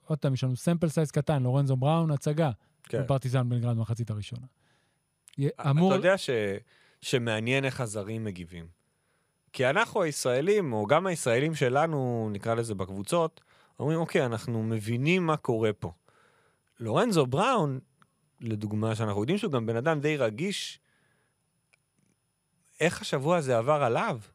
יש לנו סמפל סייז קטן, לורנזו בראון הצגה, כן. פרטיזן בן גרנד במחצית הראשונה. אתה <-אם> אמור... לא יודע ש- שמעניין איך הזרים מגיבים. כי אנחנו הישראלים, או גם הישראלים שלנו, נקרא לזה בקבוצות, אומרים, אוקיי, אנחנו מבינים מה קורה פה. לורנזו בראון, לדוגמה שאנחנו יודעים שהוא גם בן אדם די רגיש, איך השבוע הזה עבר עליו?